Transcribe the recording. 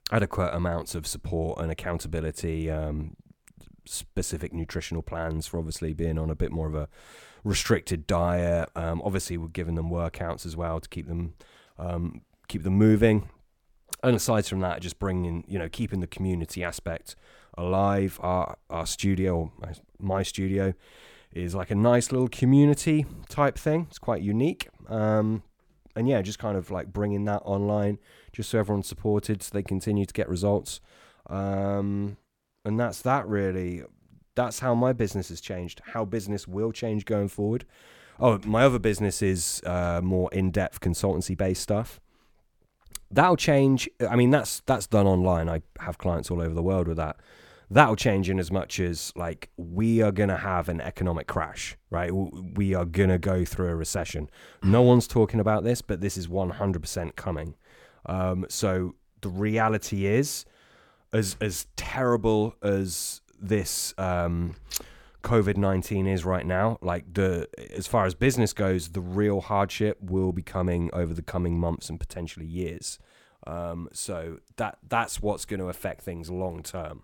adequate amounts of support and accountability um specific nutritional plans for obviously being on a bit more of a restricted diet um obviously we're giving them workouts as well to keep them um keep them moving and aside from that just bringing you know keeping the community aspect alive our our studio my studio is like a nice little community type thing it's quite unique um and yeah, just kind of like bringing that online, just so everyone's supported, so they continue to get results. Um, and that's that really. That's how my business has changed. How business will change going forward. Oh, my other business is uh, more in-depth consultancy-based stuff. That'll change. I mean, that's that's done online. I have clients all over the world with that. That will change in as much as like we are gonna have an economic crash, right? We are gonna go through a recession. Mm. No one's talking about this, but this is one hundred percent coming. Um, so the reality is, as as terrible as this um, COVID nineteen is right now, like the as far as business goes, the real hardship will be coming over the coming months and potentially years. Um, so that that's what's gonna affect things long term.